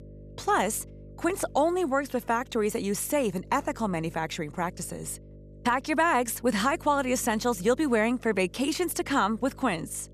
Plus, Quince only works with factories that use safe and ethical manufacturing practices. Pack your bags with high-quality essentials you'll be wearing for vacations to come with Quince.